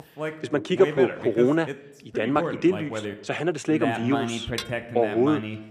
Hvis man kigger på corona i Danmark i det lys, så handler det slet ikke om virus overhovedet.